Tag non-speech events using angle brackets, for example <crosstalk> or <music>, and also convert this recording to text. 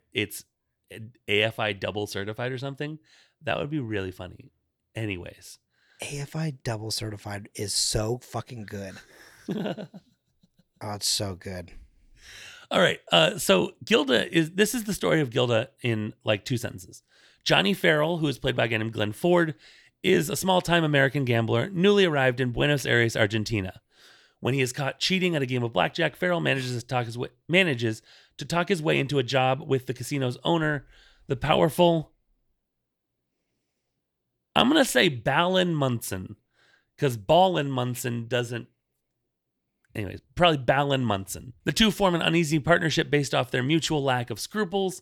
it's afi double certified or something that would be really funny anyways afi double certified is so fucking good <laughs> oh it's so good all right uh so gilda is this is the story of gilda in like two sentences Johnny Farrell, who is played by a guy named Glenn Ford, is a small time American gambler newly arrived in Buenos Aires, Argentina. When he is caught cheating at a game of blackjack, Farrell manages to talk his way into a job with the casino's owner, the powerful. I'm going to say Ballin Munson, because Ballin Munson doesn't. Anyways, probably Balin Munson. The two form an uneasy partnership based off their mutual lack of scruples